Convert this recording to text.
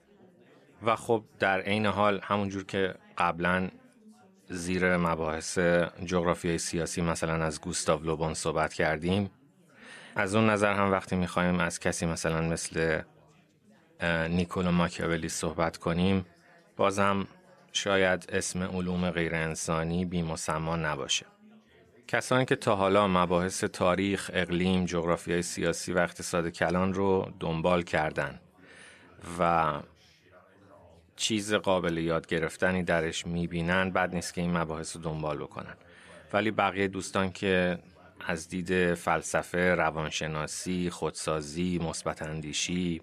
و خب در عین حال همونجور که قبلا زیر مباحث جغرافیای سیاسی مثلا از گوستاو لوبان صحبت کردیم از اون نظر هم وقتی میخوایم از کسی مثلا مثل نیکولو ماکیاولی صحبت کنیم بازم شاید اسم علوم غیر انسانی بیمسمان نباشه کسانی که تا حالا مباحث تاریخ، اقلیم، های سیاسی و اقتصاد کلان رو دنبال کردن و چیز قابل یاد گرفتنی درش میبینن بد نیست که این مباحث رو دنبال بکنن ولی بقیه دوستان که از دید فلسفه، روانشناسی، خودسازی، مصبتندیشی